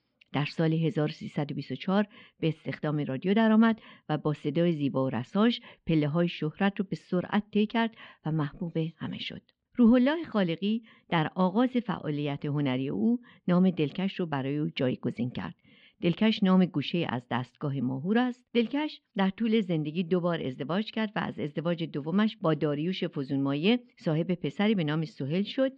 در سال 1324 به استخدام رادیو درآمد و با صدای زیبا و رساش پله های شهرت رو به سرعت طی کرد و محبوب همه شد روح الله خالقی در آغاز فعالیت هنری او نام دلکش رو برای او جایگزین کرد دلکش نام گوشه از دستگاه ماهور است دلکش در طول زندگی دوبار ازدواج کرد و از ازدواج دومش با داریوش فزونمایه صاحب پسری به نام سهل شد